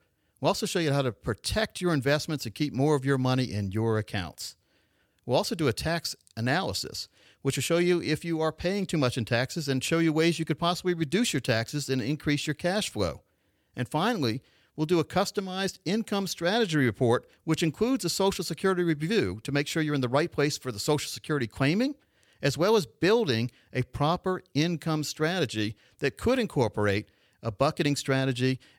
We'll also show you how to protect your investments and keep more of your money in your accounts. We'll also do a tax analysis, which will show you if you are paying too much in taxes and show you ways you could possibly reduce your taxes and increase your cash flow. And finally, We'll do a customized income strategy report, which includes a social security review to make sure you're in the right place for the Social Security claiming, as well as building a proper income strategy that could incorporate a bucketing strategy,